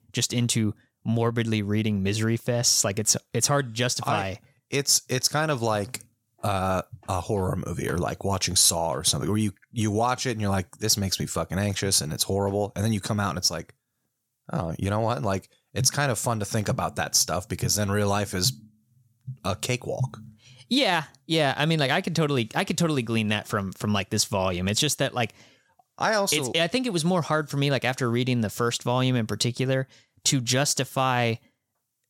just into morbidly reading misery fest, like it's it's hard to justify. I, it's it's kind of like uh, a horror movie or like watching Saw or something where you you watch it and you're like, this makes me fucking anxious and it's horrible. And then you come out and it's like. Oh, you know what? Like, it's kind of fun to think about that stuff because then real life is a cakewalk. Yeah. Yeah. I mean, like, I could totally, I could totally glean that from, from like this volume. It's just that, like, I also, it's, I think it was more hard for me, like, after reading the first volume in particular to justify